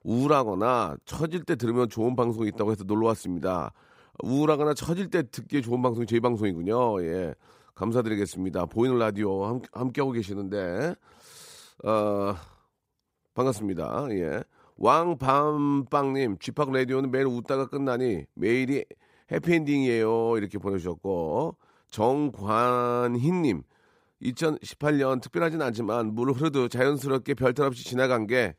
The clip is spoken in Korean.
우울하거나 처질 때 들으면 좋은 방송이 있다고 해서 놀러 왔습니다. 우울하거나 처질 때 듣기 에 좋은 방송이 제 방송이군요. 예. 감사드리겠습니다. 보인 라디오 함께하고 계시는데 어 반갑습니다. 예, 왕밤빵님, 집합 라디오는 매일 웃다가 끝나니 매일이 해피엔딩이에요. 이렇게 보내주셨고 정관희님, 2018년 특별하진 않지만 물 흐르듯 자연스럽게 별탈 없이 지나간 게